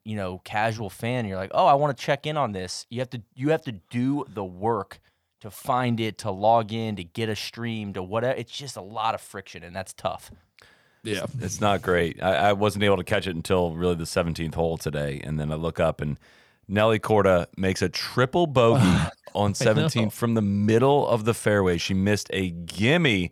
you know casual fan, you're like, oh, I want to check in on this. You have to you have to do the work to find it, to log in, to get a stream, to whatever, it's just a lot of friction and that's tough. Yeah, it's not great. I, I wasn't able to catch it until really the 17th hole today and then I look up and Nellie Korda makes a triple bogey uh, on 17 from the middle of the fairway. She missed a gimme